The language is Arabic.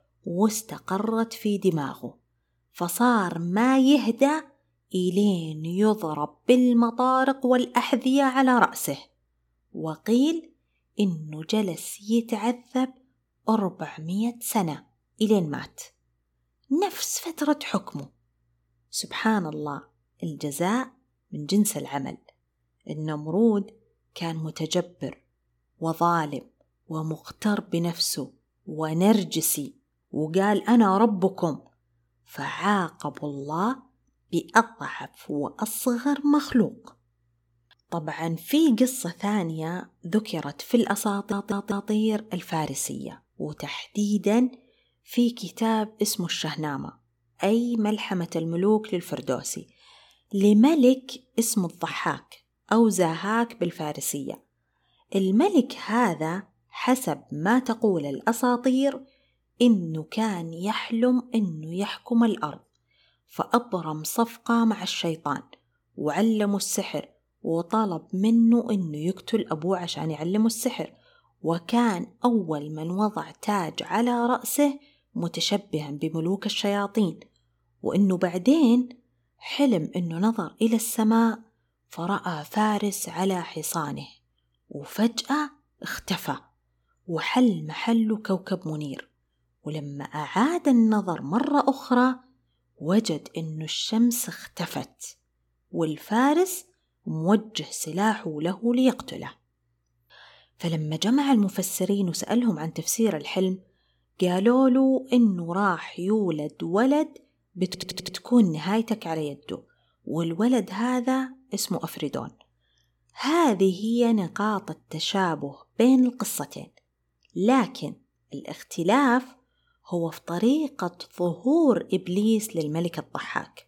واستقرت في دماغه، فصار ما يهدى ألين يضرب بالمطارق والأحذية على رأسه، وقيل إنه جلس يتعذب أربعمية سنة ألين مات، نفس فترة حكمه، سبحان الله، الجزاء من جنس العمل، النمرود.. كان متجبر وظالم ومغتر بنفسه ونرجسي وقال أنا ربكم فعاقب الله بأضعف وأصغر مخلوق طبعا في قصة ثانية ذكرت في الأساطير الفارسية وتحديدا في كتاب اسمه الشهنامة أي ملحمة الملوك للفردوسي لملك اسمه الضحاك أو زهاك بالفارسية الملك هذا حسب ما تقول الأساطير إنه كان يحلم إنه يحكم الأرض، فأبرم صفقة مع الشيطان، وعلمه السحر، وطلب منه إنه يقتل أبوه عشان يعلمه السحر، وكان أول من وضع تاج على رأسه متشبها بملوك الشياطين، وإنه بعدين حلم إنه نظر إلى السماء فرأى فارس على حصانه. وفجاه اختفى وحل محله كوكب منير ولما اعاد النظر مره اخرى وجد أن الشمس اختفت والفارس موجه سلاحه له ليقتله فلما جمع المفسرين وسالهم عن تفسير الحلم قالوا له انه راح يولد ولد بتكون نهايتك على يده والولد هذا اسمه افريدون هذه هي نقاط التشابه بين القصتين لكن الاختلاف هو في طريقة ظهور إبليس للملك الضحاك